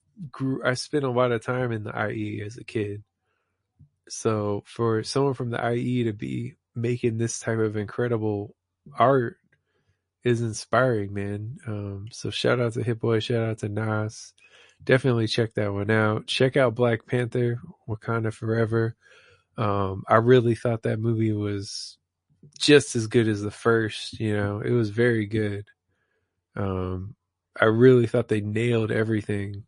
grew. I spent a lot of time in the IE as a kid. So for someone from the IE to be making this type of incredible art is inspiring man. Um so shout out to Hit Boy. shout out to Nas. Definitely check that one out. Check out Black Panther, Wakanda Forever. Um I really thought that movie was just as good as the first, you know, it was very good. Um I really thought they nailed everything